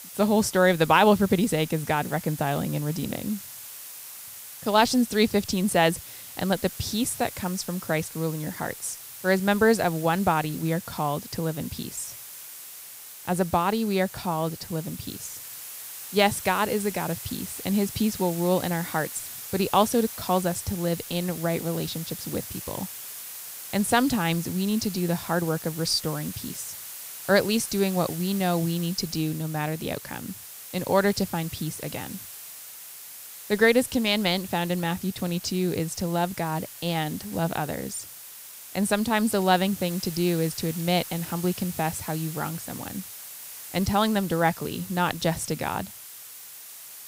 It's the whole story of the Bible for pity's sake, is God reconciling and redeeming. Colossians 3:15 says, "And let the peace that comes from Christ rule in your hearts. For as members of one body, we are called to live in peace. As a body, we are called to live in peace. Yes, God is the God of peace, and His peace will rule in our hearts. But he also calls us to live in right relationships with people. And sometimes we need to do the hard work of restoring peace, or at least doing what we know we need to do no matter the outcome, in order to find peace again. The greatest commandment found in Matthew 22 is to love God and love others. And sometimes the loving thing to do is to admit and humbly confess how you've wronged someone, and telling them directly, not just to God.